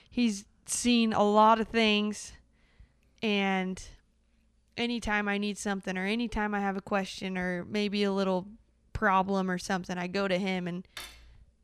he's seen a lot of things. And anytime I need something or anytime I have a question or maybe a little problem or something, I go to him and